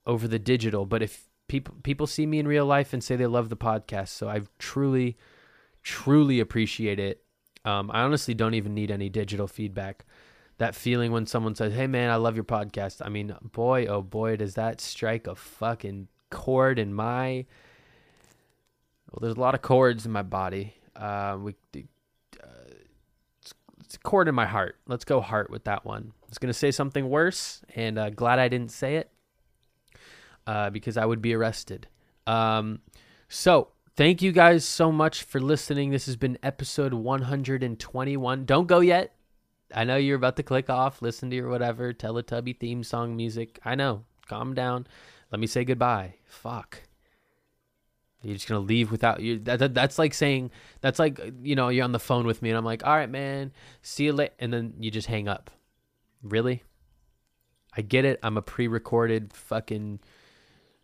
over the digital. But if people people see me in real life and say they love the podcast, so I truly, truly appreciate it. Um, I honestly don't even need any digital feedback. That feeling when someone says, "Hey, man, I love your podcast." I mean, boy, oh boy, does that strike a fucking chord in my... Well, there's a lot of chords in my body. Uh, we, uh, it's, it's a chord in my heart. Let's go heart with that one. It's going to say something worse, and uh, glad I didn't say it uh, because I would be arrested. Um, so, thank you guys so much for listening. This has been episode 121. Don't go yet i know you're about to click off listen to your whatever teletubby theme song music i know calm down let me say goodbye fuck you're just gonna leave without you that, that, that's like saying that's like you know you're on the phone with me and i'm like all right man see you later and then you just hang up really i get it i'm a pre-recorded fucking